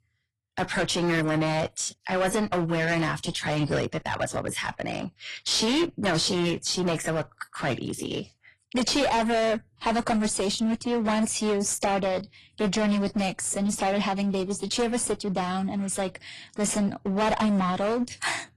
approaching your limit. I wasn't aware enough to triangulate that that was what was happening. She, no, she, she makes it look quite easy. Did she ever have a conversation with you once you started your journey with NYX and you started having babies? Did she ever sit you down and was like, listen, what I modeled,